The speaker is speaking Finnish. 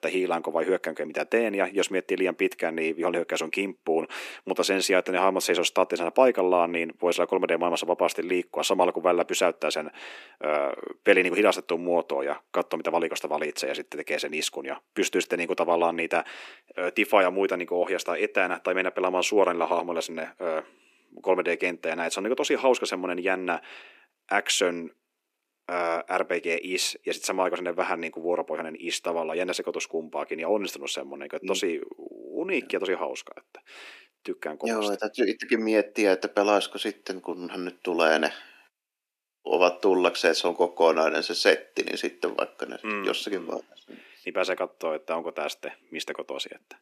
hiilaanko vai hyökkäänkö mitä teen, ja jos miettii liian pitkään, niin ihan hyökkäys on kimppuun, mutta sen sijaan, että ne hahmot seisoo statisena paikallaan, niin voi siellä 3D-maailmassa vapaasti liikkua samalla kun välillä pysäyttää sen pelin hidastettuun muotoon ja katsoo, mitä valikosta valitsee ja sitten tekee sen iskun ja pystyy sitten niinku tavallaan niitä Tifa ja muita ohjastaa etänä tai mennä pelaamaan suorella hahmolla sinne 3D-kenttä ja näin. Se on niin tosi hauska semmoinen jännä action ää, RPG-is ja sitten samaan aikaan vähän niin kuin vuoropohjainen is tavallaan. Jännä sekoitus kumpaakin ja onnistunut semmoinen. Mm. Että tosi uniikki ja tosi hauska. Että tykkään kovasti. Joo, täytyy itsekin miettiä, että pelaisiko sitten, kun hän nyt tulee ne ovat tullakseen, että se on kokonainen se setti, niin sitten vaikka ne mm. sit jossakin vaiheessa niin pääsee katsoa, että onko tämä sitten mistä Että